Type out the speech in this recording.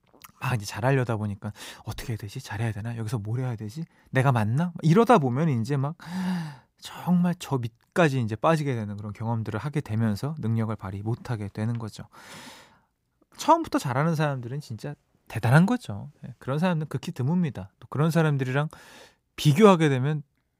막 이제 잘하려다 보니까, 어떻게 해야 되지? 잘해야 되나? 여기서 뭘 해야 되지? 내가 맞나? 이러다 보면, 이제 막, 정말 저 밑까지 이제 빠지게 되는 그런 경험들을 하게 되면서 능력을 발휘 못하게 되는 거죠. 처음부터 잘하는 사람들은 진짜, 대단한 거죠 그런 사람들은 극히 드뭅니다 또 그런 사람들이랑 비교하게 되면